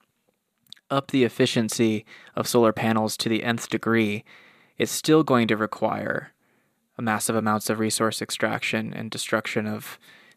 up the efficiency of solar panels to the nth degree, it's still going to require massive amounts of resource extraction and destruction of